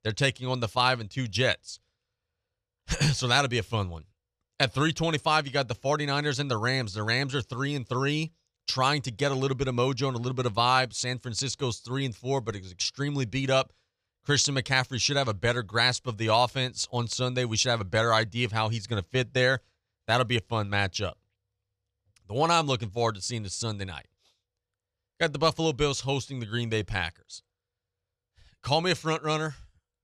they're taking on the five and two jets so that'll be a fun one at 325 you got the 49ers and the rams the rams are three and three trying to get a little bit of mojo and a little bit of vibe san francisco's three and four but it's extremely beat up christian mccaffrey should have a better grasp of the offense on sunday we should have a better idea of how he's going to fit there that'll be a fun matchup the one i'm looking forward to seeing is sunday night got the buffalo bills hosting the green bay packers call me a front runner